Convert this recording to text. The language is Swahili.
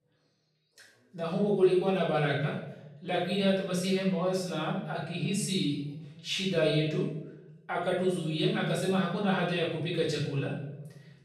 kulikuwa na baraka lakini hatmasihemaslam akihisi shida yetu akatuzuia na akasema hakuna haja ya kupika chakula